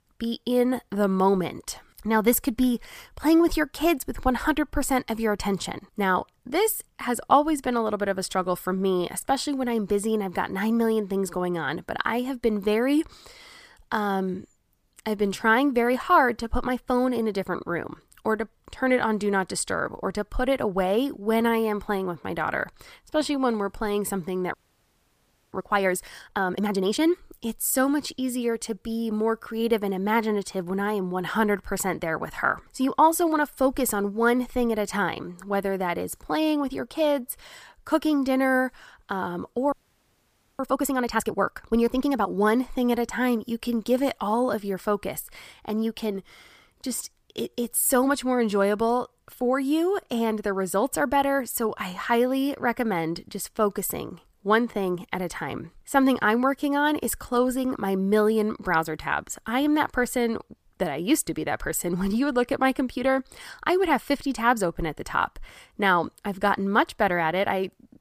be in the moment. Now, this could be playing with your kids with 100% of your attention. Now, this has always been a little bit of a struggle for me, especially when I'm busy and I've got 9 million things going on. But I have been very, um, I've been trying very hard to put my phone in a different room or to turn it on Do Not Disturb or to put it away when I am playing with my daughter, especially when we're playing something that requires um, imagination. It's so much easier to be more creative and imaginative when I am 100% there with her. So, you also want to focus on one thing at a time, whether that is playing with your kids, cooking dinner, um, or focusing on a task at work. When you're thinking about one thing at a time, you can give it all of your focus and you can just, it, it's so much more enjoyable for you and the results are better. So, I highly recommend just focusing. One thing at a time. Something I'm working on is closing my million browser tabs. I am that person that I used to be that person. When you would look at my computer, I would have 50 tabs open at the top. Now, I've gotten much better at it. I